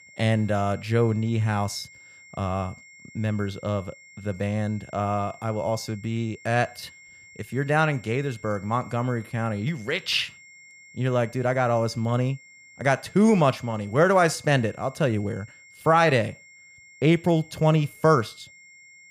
and uh, Joe Niehaus. Uh, members of the band uh i will also be at if you're down in gaithersburg montgomery county you rich you're like dude i got all this money i got too much money where do i spend it i'll tell you where friday april 21st